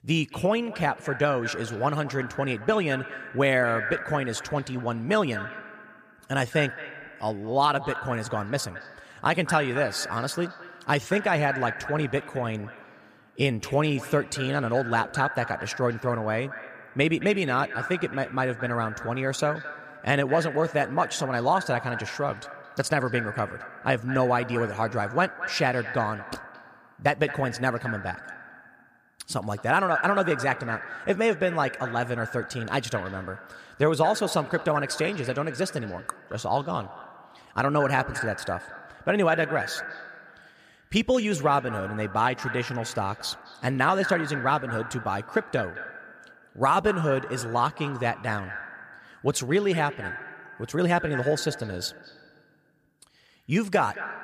the coin cap for Doge is 128 billion, where Bitcoin is 21 million. And I think a lot of Bitcoin has gone missing. I can tell you this, honestly, I think I had like 20 Bitcoin in 2013 on an old laptop that got destroyed and thrown away. Maybe, maybe not. I think it might have been around 20 or so. And it wasn't worth that much. So when I lost it, I kind of just shrugged. That's never being recovered. I have no idea where the hard drive went, shattered, gone. That Bitcoin's never coming back something like that i don't know i don't know the exact amount it may have been like 11 or 13 i just don't remember there was also some crypto on exchanges that don't exist anymore just all gone i don't know what happens to that stuff but anyway i digress people use robinhood and they buy traditional stocks and now they start using robinhood to buy crypto robinhood is locking that down what's really happening what's really happening in the whole system is you've got